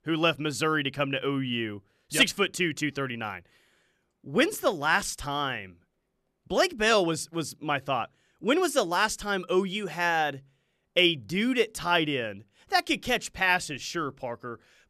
who left Missouri to come to OU six yep. foot two, two thirty nine. When's the last time? Blake Bell was, was my thought. When was the last time OU had a dude at tight end that could catch passes, sure, Parker?